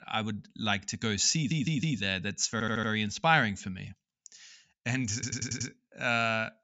I would like to go see there. That's very inspiring for me." And uh,